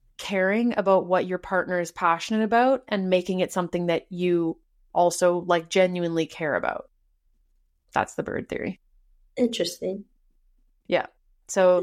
caring about what your partner is passionate about and making it something that you. Also, like, genuinely care about. That's the bird theory. Interesting. Yeah. So,